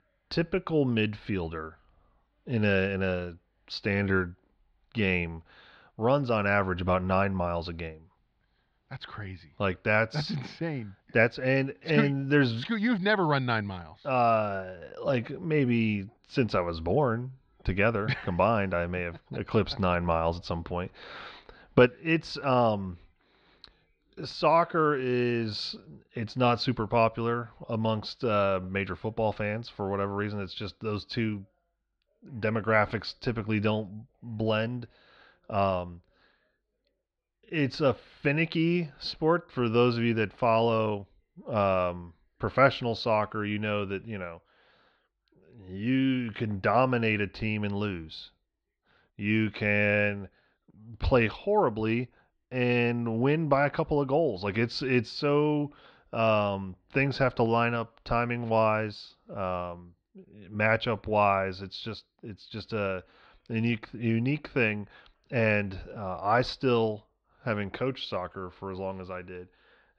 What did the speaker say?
typical midfielder in a in a standard game runs on average about nine miles a game. That's crazy. Like that's, that's insane. That's and, excuse, and there's excuse, you've never run nine miles. Uh like maybe since I was born, together combined, I may have eclipsed nine miles at some point. But it's um soccer is it's not super popular amongst uh, major football fans for whatever reason it's just those two demographics typically don't blend um, it's a finicky sport for those of you that follow um, professional soccer you know that you know you can dominate a team and lose you can play horribly and win by a couple of goals like it's it's so um things have to line up timing wise um matchup wise it's just it's just a unique unique thing and uh, i still having coached soccer for as long as i did